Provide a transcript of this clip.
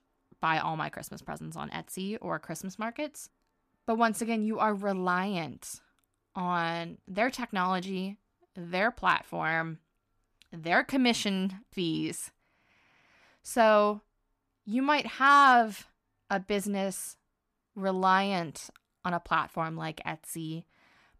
Buy all my Christmas presents on Etsy or Christmas markets. But once again, you are reliant on their technology, their platform, their commission fees. So you might have a business reliant on a platform like Etsy